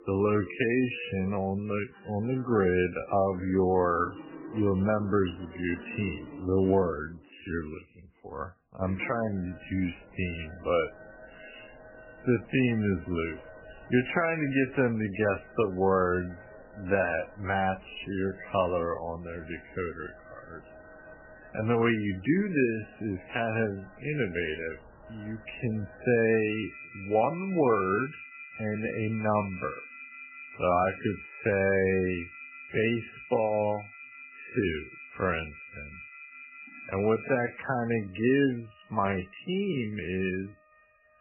the location on the, on the grid of your, your members of your team, the words you're looking for. I'm trying to use theme, but the theme is loose. You're trying to get them to guess the words that match your color on their decoder card. And the way you do this is kind of innovative. You can say one word and a number. So I could say baseball 2, for instance. And what that kind of gives my team is